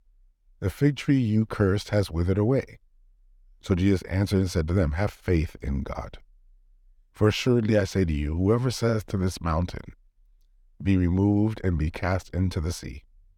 the fig tree you cursed has withered away. So Jesus answered and said to them, Have faith in God. For assuredly I say to you, whoever says to this mountain, Be removed and be cast into the sea,